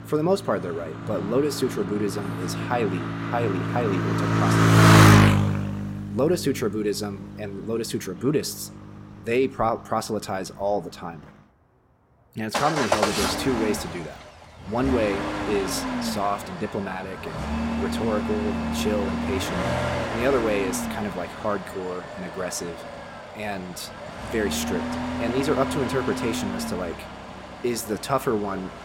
for the most part, they're right. But Lotus Sutra Buddhism is highly, highly, highly into proselytizing. Lotus Sutra Buddhism and Lotus Sutra Buddhists, they pro- proselytize all the time. And it's commonly held that there's two ways to do that. One way is soft and diplomatic and Rhetorical and chill and patient. And the other way is kind of like hardcore and aggressive and very strict. And these are up to interpretation as to like, is the tougher one